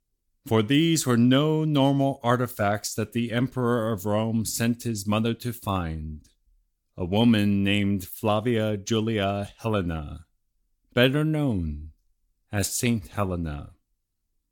For these were no normal artifacts that the emperor of Rome sent his mother to find, a woman named Flavia Julia Helena, better known. As St. Helena.